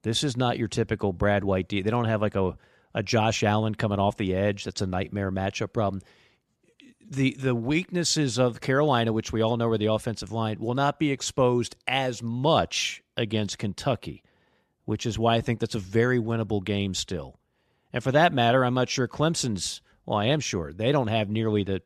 This is not your typical Brad White D. They don't have like a, a Josh Allen coming off the edge. That's a nightmare matchup problem. The, the weaknesses of Carolina, which we all know are the offensive line, will not be exposed as much against Kentucky. Which is why I think that's a very winnable game still. And for that matter, I'm not sure Clemson's, well, I am sure they don't have nearly the,